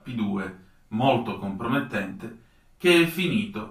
P2, molto compromettente, che è finito